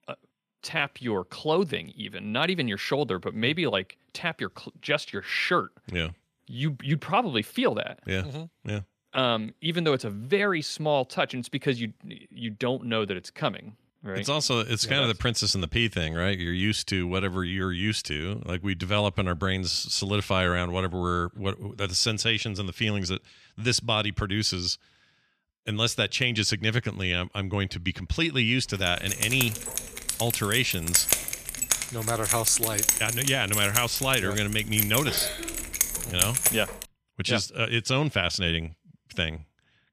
tap your clothing even not even your shoulder but maybe like tap your cl- just your shirt yeah you, you'd probably feel that Yeah, mm-hmm. yeah. Um, even though it's a very small touch and it's because you, you don't know that it's coming Right. It's also it's yeah, kind of it the princess and the pea thing, right? You're used to whatever you're used to. Like we develop and our brains solidify around whatever we're what the sensations and the feelings that this body produces. Unless that changes significantly, I'm I'm going to be completely used to that. And any alterations, no matter how slight, yeah, no, yeah, no matter how slight, are yeah. going to make me notice. Mm-hmm. You know, yeah, which yeah. is uh, its own fascinating thing.